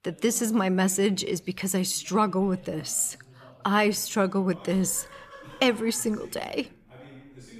that this is my message is because I struggle with this. I struggle with this every single day.